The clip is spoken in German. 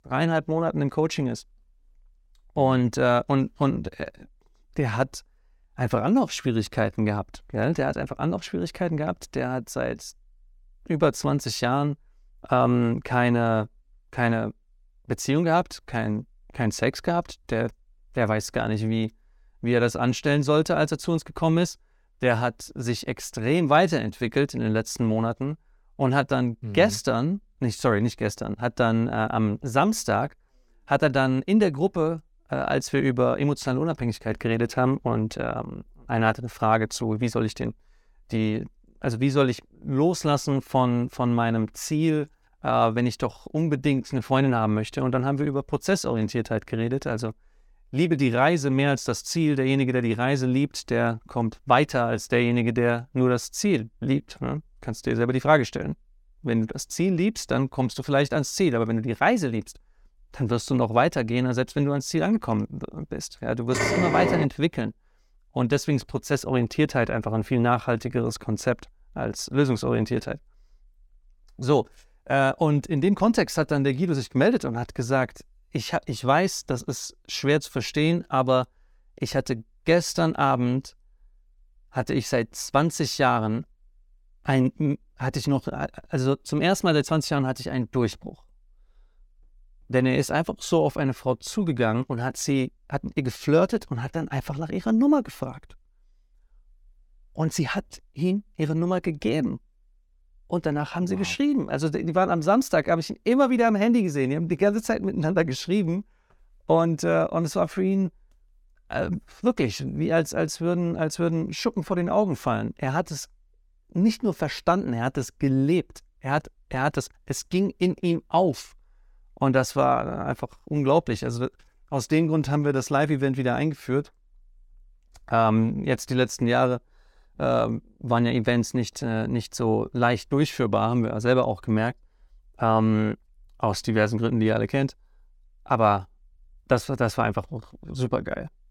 dreieinhalb Monaten im Coaching ist und, äh, und, und äh, der hat einfach anlaufschwierigkeiten gehabt gell? der hat einfach anlaufschwierigkeiten gehabt der hat seit über 20 jahren ähm, keine, keine beziehung gehabt kein, kein sex gehabt der, der weiß gar nicht wie, wie er das anstellen sollte als er zu uns gekommen ist der hat sich extrem weiterentwickelt in den letzten monaten und hat dann mhm. gestern nicht sorry nicht gestern hat dann äh, am samstag hat er dann in der gruppe als wir über emotionale Unabhängigkeit geredet haben und ähm, einer hatte eine Frage zu, wie soll ich den, die, also wie soll ich loslassen von, von meinem Ziel, äh, wenn ich doch unbedingt eine Freundin haben möchte. Und dann haben wir über Prozessorientiertheit geredet, also liebe die Reise mehr als das Ziel. Derjenige, der die Reise liebt, der kommt weiter als derjenige, der nur das Ziel liebt. Ne? Du kannst du dir selber die Frage stellen. Wenn du das Ziel liebst, dann kommst du vielleicht ans Ziel, aber wenn du die Reise liebst, dann wirst du noch weitergehen, selbst wenn du ans Ziel angekommen bist. Ja, du wirst dich immer weiterentwickeln. Und deswegen ist Prozessorientiertheit einfach ein viel nachhaltigeres Konzept als Lösungsorientiertheit. So, äh, und in dem Kontext hat dann der Guido sich gemeldet und hat gesagt, ich, ich weiß, das ist schwer zu verstehen, aber ich hatte gestern Abend, hatte ich seit 20 Jahren ein, hatte ich noch, also zum ersten Mal seit 20 Jahren hatte ich einen Durchbruch. Denn er ist einfach so auf eine Frau zugegangen und hat mit hat ihr geflirtet und hat dann einfach nach ihrer Nummer gefragt. Und sie hat ihm ihre Nummer gegeben. Und danach haben sie wow. geschrieben. Also, die waren am Samstag, habe ich ihn immer wieder am Handy gesehen. Die haben die ganze Zeit miteinander geschrieben. Und, äh, und es war für ihn äh, wirklich, wie als, als, würden, als würden Schuppen vor den Augen fallen. Er hat es nicht nur verstanden, er hat es gelebt. Er hat, er hat das, es ging in ihm auf. Und das war einfach unglaublich. Also aus dem Grund haben wir das Live-Event wieder eingeführt. Ähm, jetzt die letzten Jahre ähm, waren ja Events nicht, äh, nicht so leicht durchführbar, haben wir selber auch gemerkt. Ähm, aus diversen Gründen, die ihr alle kennt. Aber das war das war einfach super geil.